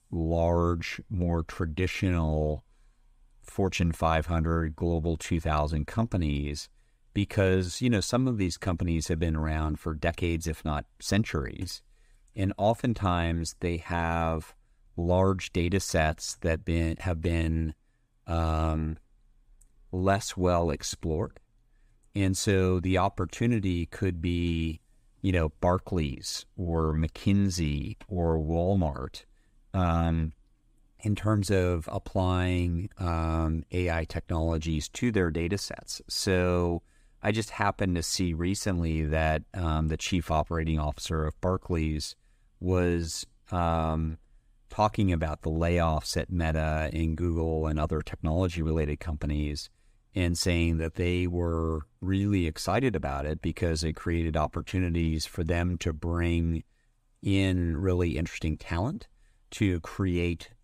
large more traditional fortune 500 global 2000 companies because you know some of these companies have been around for decades if not centuries and oftentimes they have Large data sets that been, have been um, less well explored. And so the opportunity could be, you know, Barclays or McKinsey or Walmart um, in terms of applying um, AI technologies to their data sets. So I just happened to see recently that um, the chief operating officer of Barclays was. Um, Talking about the layoffs at Meta and Google and other technology related companies, and saying that they were really excited about it because it created opportunities for them to bring in really interesting talent to create